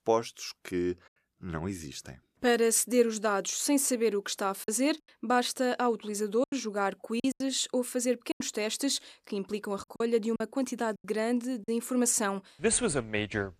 que não existem. Para ceder os dados sem saber o que está a fazer, basta ao utilizador jogar quizzes ou fazer pequenos testes que implicam a recolha de uma quantidade grande de informação. This was a major